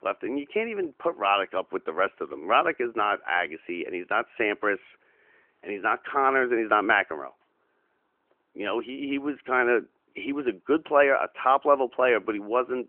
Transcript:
left and you can't even put Roddick up with the rest of them. Roddick is not Agassi and he's not Sampras and he's not Connors and he's not McEnroe you know he, he was kind of he was a good player a top level player but he wasn't